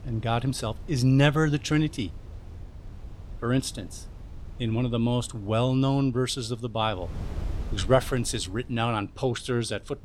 and god himself is never the trinity for instance in one of the most well known verses of the bible. Whose reference is written out on posters at